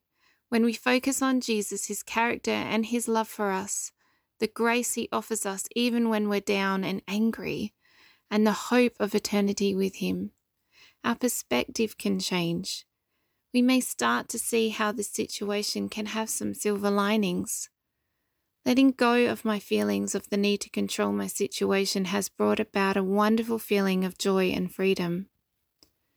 When we focus on Jesus, his character and his love for us, the grace he offers us even when we're down and angry, and the hope of eternity with him, our perspective can change. We may start to see how the situation can have some silver linings. Letting go of my feelings of the need to control my situation has brought about a wonderful feeling of joy and freedom.